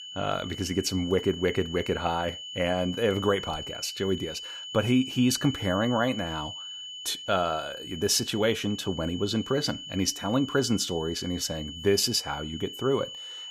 Uh, because he gets some wicked, wicked, wicked high and they have a great podcast, Joey Diaz. But he, he's comparing right now, to, uh, this situation to when he was in prison and he's telling prison stories and he's saying, this is how you get through it.